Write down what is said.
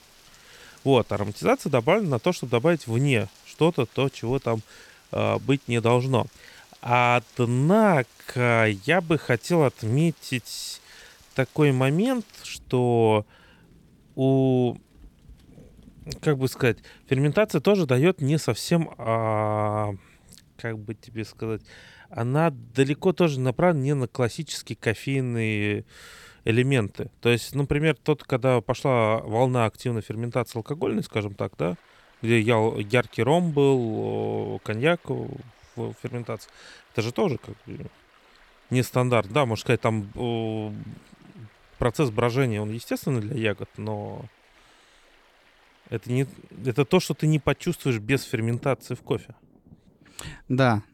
Вот, а ароматизация добавлена на то, чтобы добавить вне что-то, то, чего там э, быть не должно. Однако я бы хотел отметить такой момент, что у... Как бы сказать, ферментация тоже дает не совсем... Э, как бы тебе сказать, она далеко тоже направлена не на классические кофейные элементы. То есть, например, тот, когда пошла волна активной ферментации алкогольной, скажем так, да, где я, яркий ром был, коньяк в ферментации, это же тоже как бы не стандарт. Да, можно сказать, там процесс брожения он естественный для ягод, но это не, это то, что ты не почувствуешь без ферментации в кофе. Да,